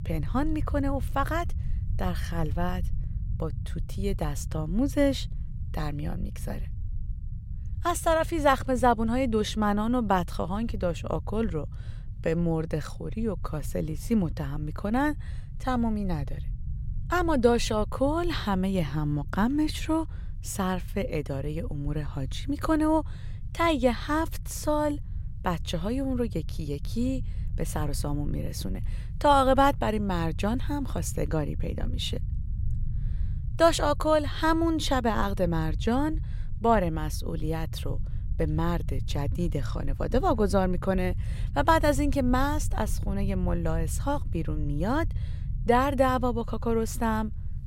پنهان میکنه و فقط در خلوت با توتی دستاموزش در میان میگذاره. از طرفی زخم زبونهای دشمنان و بدخواهان که داش آکل رو به مرد خوری و کاسلیسی متهم میکنن تمامی نداره. اما داش آکول همه هم و غمش رو صرف اداره امور حاجی میکنه و تیه هفت سال بچه های اون رو یکی یکی به سر و سامون میرسونه تا عاقبت برای مرجان هم خواستگاری پیدا میشه. داش آکول همون شب عقد مرجان بار مسئولیت رو به مرد جدید خانواده واگذار میکنه و بعد از اینکه مست از خونه ملا اسحاق بیرون میاد در دعوا با کاکا رستم